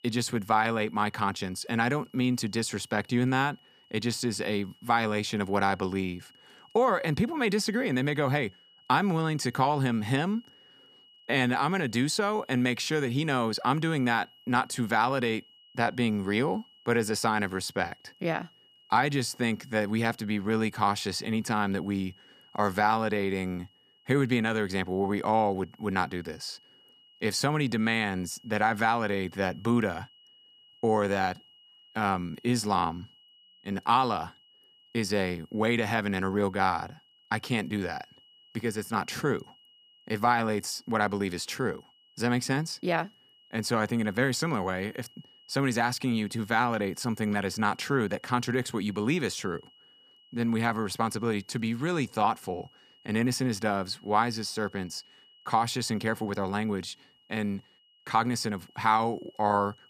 It just would violate my conscience. And I don't mean to disrespect you in that. It just is a violation of what I believe. Or, and people may disagree and they may go, hey, I'm willing to call him him and I'm going to do so and make sure that he knows I'm doing that not to validate that being real, but as a sign of respect. Yeah. I just think that we have to be really cautious anytime that we are validating. Here would be another example where we all would, would not do this. If somebody demands that I validate that Buddha or that um, Islam and Allah is a way to heaven and a real God, I can't do that because it's not true. It violates what I believe is true. Does that make sense? Yeah. And so I think in a very similar way, if somebody's asking you to validate something that is not true, that contradicts what you believe is true, then we have a responsibility to be really thoughtful and innocent as doves, wise as serpents. Cautious and careful with our language, and cognizant of how our